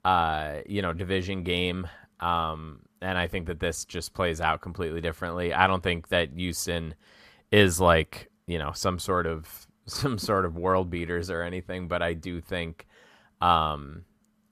you know division game um, and I think that this just plays out completely differently I don't think that Houston is like you know some sort of some sort of world beaters or anything but I do think um,